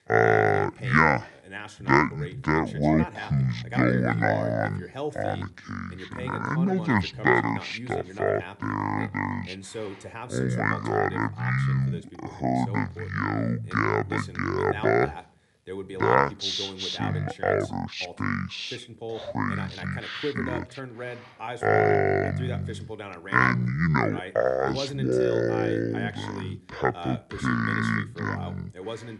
Uh, yeah, that, that Roku's going on on occasion and I know there's better stuff out there. There's, Oh my God. Have you heard of Yo Gabba Gabba? That's some outer space, crazy shit. Um, and, you know, Oswald and Peppa Pig and